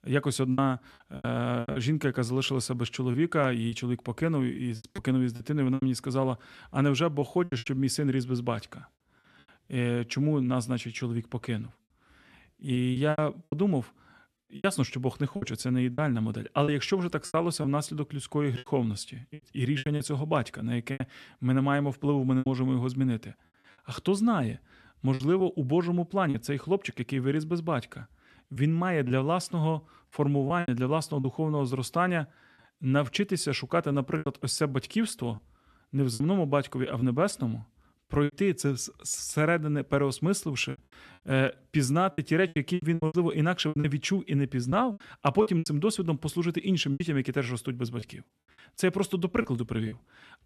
Якось одна жінка, яка залишилася без чоловіка, її чоловік покинув, і покинув із дитиною, вона мені сказала: а невже Бог хоче, щоб мій син ріс без батька? Чому нас, значить, чоловік покинув? І я подумав. Ясно, що Бог не хоче, це не ідеальна модель. Але якщо вже так сталося внаслідок людської гріховності і рішення цього батька, на яке ми не маємо впливу, ми не можемо його змінити. А хто знає, можливо, у Божому плані цей хлопчик, який виріс без батька, він має для власного формування, для власного духовного зростання навчитися шукати, наприклад, ось це батьківство не в земному батькові, а в небесному. Пройти це цередини, переосмисливши, пізнати ті речі, які б він, можливо, інакше б не відчув і не пізнав, а потім цим досвідом послужити іншим дітям, які теж ростуть без батьків. Це я просто до прикладу привів.